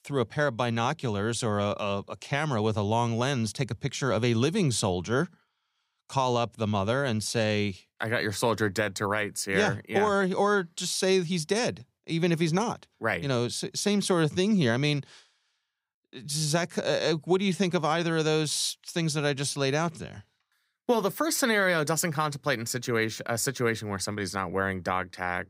through a pair of binoculars or a, a, a camera with a long lens, take a picture of a living soldier, call up the mother and say— I got your soldier dead to rights here. Yeah, yeah. Or, or just say he's dead, even if he's not. Right. You know, same sort of thing here. I mean, Zach, what do you think of either of those things that I just laid out there? Well, the first scenario doesn't contemplate in situa- a situation where somebody's not wearing dog